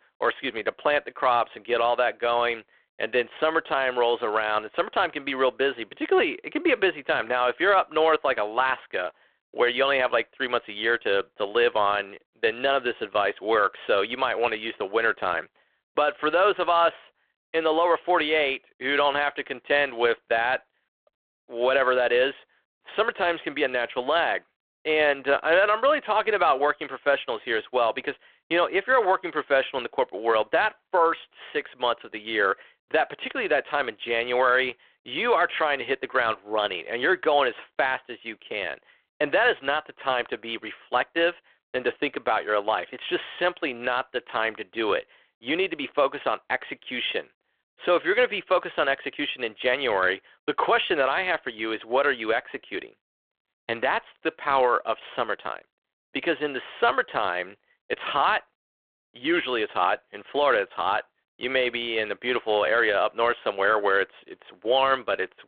or excuse me to plant the crops and get all that going and then summertime rolls around and summertime can be real busy particularly it can be a busy time now if you're up north like alaska where you only have like three months a year to to live on then none of this advice works so you might want to use the winter time but for those of us in the lower 48 who don't have to contend with that whatever that is summertime can be a natural lag and, uh, and i'm really talking about working professionals here as well because you know if you're a working professional in the corporate world that first six months of the year that particularly that time in january you are trying to hit the ground running and you're going as fast as you can and that is not the time to be reflective and to think about your life it's just simply not the time to do it you need to be focused on execution so if you're going to be focused on execution in january the question that i have for you is what are you executing and that's the power of summertime, because in the summertime it's hot. Usually it's hot in Florida. It's hot. You may be in a beautiful area up north somewhere where it's it's warm, but it's